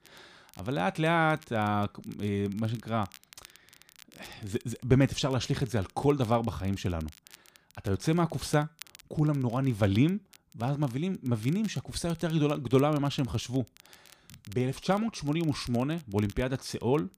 אבל לאט לאט, מה שנקרא, זה, זה, באמת אפשר להשליך את זה על כל דבר בחיים שלנו. אתה יוצא מהקופסה, כולם נורא נבהלים, ואז מבינים, מבינים שהקופסה יותר גדולה, גדולה ממה שהם חשבו. ב-1988, באולימפיאדת סאול,